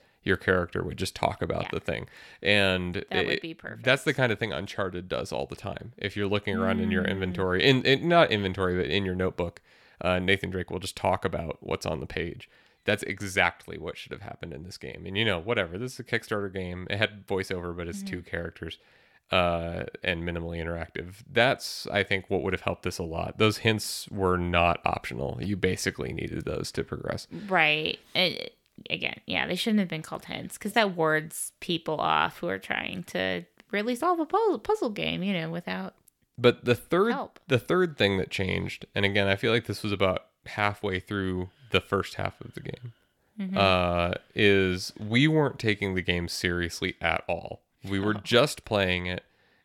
your character would just talk about the thing. And that would be perfect. That's the kind of thing Uncharted does all the time. If you're looking around Mm -hmm. in your inventory, not inventory, but in your notebook, uh, Nathan Drake will just talk about what's on the page. That's exactly what should have happened in this game. And you know, whatever, this is a Kickstarter game. It had voiceover, but it's Mm -hmm. two characters uh and minimally interactive that's i think what would have helped this a lot those hints were not optional you basically needed those to progress right and, again yeah they shouldn't have been called hints because that wards people off who are trying to really solve a puzzle game you know without but the third help. the third thing that changed and again i feel like this was about halfway through the first half of the game mm-hmm. uh is we weren't taking the game seriously at all we were just playing it